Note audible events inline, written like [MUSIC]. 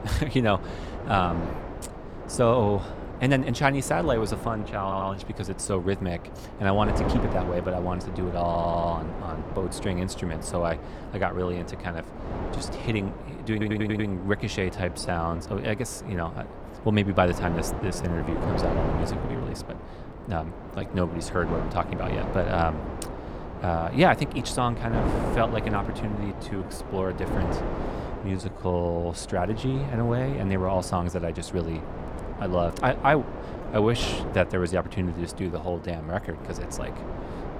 [LAUGHS] you know um, so And then, and Chinese Satellite was a fun challenge because it's so rhythmic, and I wanted to keep it that way. But I wanted to do it all on on bowed string instruments, so I I got really into kind of just hitting, doing ricochet type sounds. I guess you know, well maybe by the time this this interview comes out, all the music will be released, but um, like nobody's heard what I'm talking about yet. But um, uh, yeah, I think each song kind of felt like an opportunity to explore a different musical strategy in a way, and they were all songs that I just really. I loved. I, I I wish that there was the opportunity to just do the whole damn record because it's like it uh,